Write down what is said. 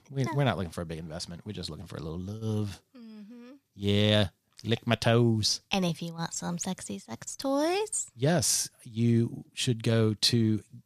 We, no. We're not looking for a big investment. We're just looking for a little love. Mm-hmm. Yeah, lick my toes. And if you want some sexy sex toys, yes, you should go to